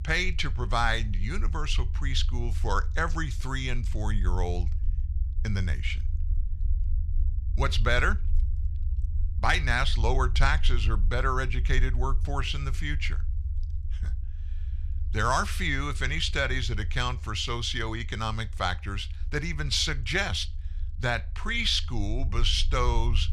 pay to provide universal preschool for every three and four year old in the nation. What's better? Biden asks lower taxes or better educated workforce in the future. there are few, if any, studies that account for socioeconomic factors that even suggest that preschool bestows